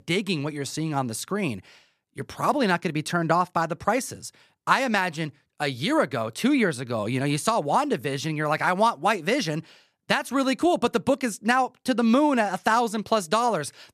digging what you're seeing on the screen you're probably not going to be turned off by the prices i imagine a year ago two years ago you know you saw wanda vision you're like i want white vision that's really cool, but the book is now to the moon at a thousand plus dollars.